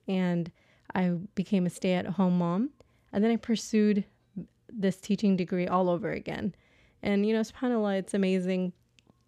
and I became a stay at home mom. And then I pursued this teaching degree all over again. And you know, subhanAllah, it's amazing.